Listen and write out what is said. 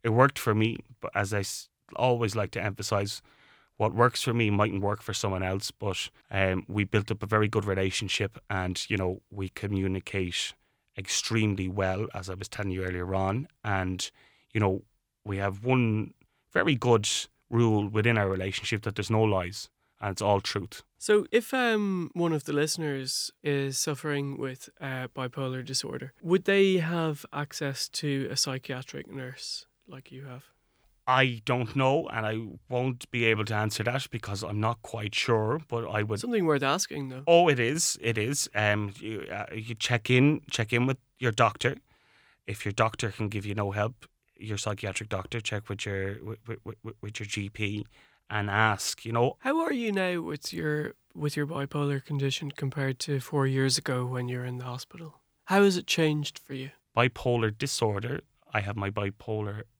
It worked for me, but as I always like to emphasise. What works for me mightn't work for someone else, but um, we built up a very good relationship, and you know we communicate extremely well. As I was telling you earlier on, and you know we have one very good rule within our relationship that there's no lies and it's all truth. So, if um, one of the listeners is suffering with uh, bipolar disorder, would they have access to a psychiatric nurse like you have? i don't know and i won't be able to answer that because i'm not quite sure but i was. something worth asking though. oh it is it is um, you, uh, you check in check in with your doctor if your doctor can give you no help your psychiatric doctor check with your with, with, with, with your gp and ask you know how are you now with your with your bipolar condition compared to four years ago when you were in the hospital how has it changed for you bipolar disorder. I have my bipolar